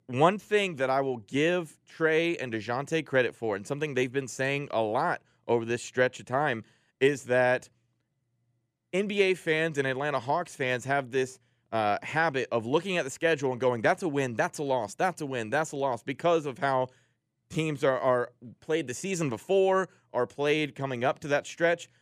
one thing that I will give Trey and Dejounte credit for, and something they've been saying a lot over this stretch of time, is that NBA fans and Atlanta Hawks fans have this uh, habit of looking at the schedule and going, "That's a win, that's a loss, that's a win, that's a loss," because of how. Teams are, are played the season before, are played coming up to that stretch.